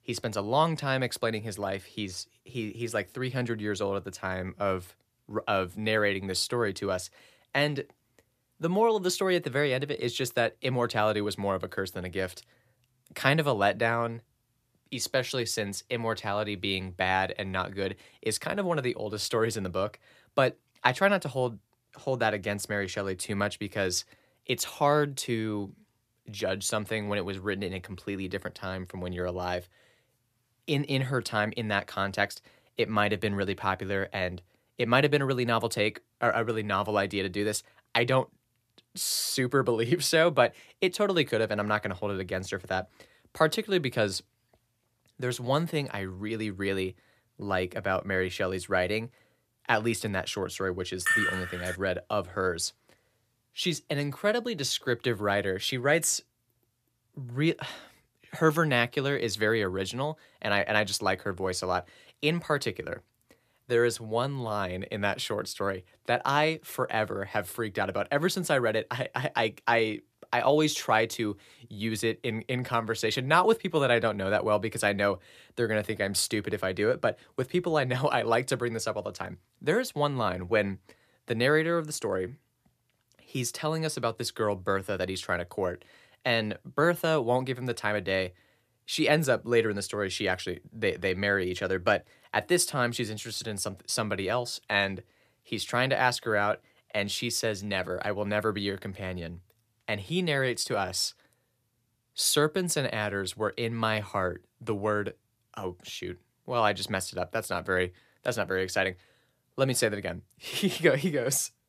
he spends a long time explaining his life he's he, he's like 300 years old at the time of of narrating this story to us and the moral of the story at the very end of it is just that immortality was more of a curse than a gift, kind of a letdown, especially since immortality being bad and not good is kind of one of the oldest stories in the book. But I try not to hold hold that against Mary Shelley too much because it's hard to judge something when it was written in a completely different time from when you're alive. in In her time, in that context, it might have been really popular and it might have been a really novel take or a really novel idea to do this. I don't super believe so but it totally could have and i'm not going to hold it against her for that particularly because there's one thing i really really like about mary shelley's writing at least in that short story which is the only thing i've read of hers she's an incredibly descriptive writer she writes real her vernacular is very original and I, and I just like her voice a lot in particular there is one line in that short story that i forever have freaked out about ever since i read it i, I, I, I always try to use it in, in conversation not with people that i don't know that well because i know they're going to think i'm stupid if i do it but with people i know i like to bring this up all the time there is one line when the narrator of the story he's telling us about this girl bertha that he's trying to court and bertha won't give him the time of day she ends up later in the story, she actually they, they marry each other, but at this time she's interested in some somebody else, and he's trying to ask her out, and she says, "Never, I will never be your companion." And he narrates to us, "Serpents and adders were in my heart. the word "Oh shoot. Well, I just messed it up. that's not very that's not very exciting. Let me say that again. He He goes.